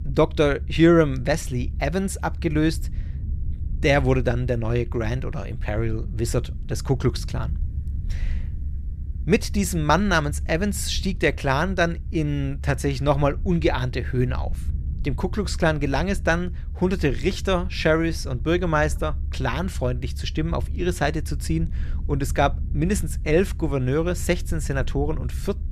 Dr. Hiram Wesley Evans abgelöst. Der wurde dann der neue Grand oder Imperial Wizard des Ku Klux Klan. Mit diesem Mann namens Evans stieg der Clan dann in tatsächlich nochmal ungeahnte Höhen auf. Dem Ku Klux Klan gelang es dann, hunderte Richter, Sheriffs und Bürgermeister clanfreundlich zu stimmen, auf ihre Seite zu ziehen. Und es gab mindestens elf Gouverneure, 16 Senatoren und